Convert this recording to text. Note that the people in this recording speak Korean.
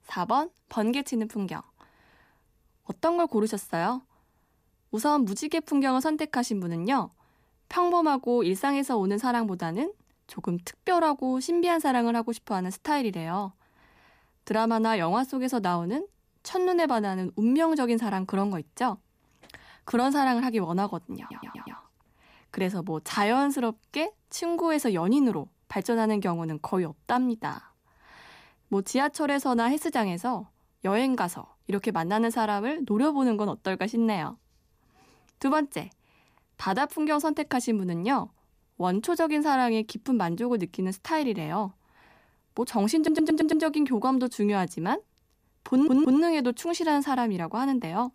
4번, 번개치는 풍경. 어떤 걸 고르셨어요? 우선, 무지개 풍경을 선택하신 분은요. 평범하고 일상에서 오는 사랑보다는 조금 특별하고 신비한 사랑을 하고 싶어 하는 스타일이래요. 드라마나 영화 속에서 나오는 첫눈에 반하는 운명적인 사랑 그런 거 있죠? 그런 사랑을 하기 원하거든요. 그래서 뭐 자연스럽게 친구에서 연인으로 발전하는 경우는 거의 없답니다. 뭐 지하철에서나 헬스장에서 여행가서 이렇게 만나는 사람을 노려보는 건 어떨까 싶네요. 두 번째, 바다 풍경 선택하신 분은요. 원초적인 사랑에 깊은 만족을 느끼는 스타일이래요. 뭐 정신적인 교감도 중요하지만 본능에도 충실한 사람이라고 하는데요.